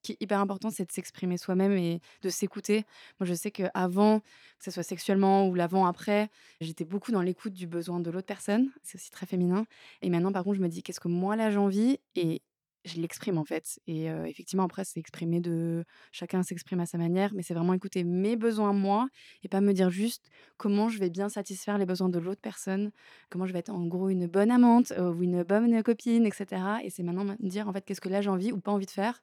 qui est hyper important, c'est de s'exprimer soi-même et de s'écouter. Moi, je sais qu'avant, que ce soit sexuellement ou l'avant-après, j'étais beaucoup dans l'écoute du besoin de l'autre personne. C'est aussi très féminin. Et maintenant, par contre, je me dis, qu'est-ce que moi, là, j'envie et je l'exprime en fait, et euh, effectivement après s'exprimer de chacun s'exprime à sa manière, mais c'est vraiment écouter mes besoins moi et pas me dire juste comment je vais bien satisfaire les besoins de l'autre personne, comment je vais être en gros une bonne amante euh, ou une bonne copine, etc. Et c'est maintenant me dire en fait qu'est-ce que là j'ai envie ou pas envie de faire